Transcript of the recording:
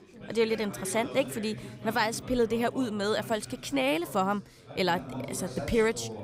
Og det er jo lidt interessant, ikke? Fordi han har faktisk pillet det her ud med, at folk skal knæle for ham. Eller, altså, the peerage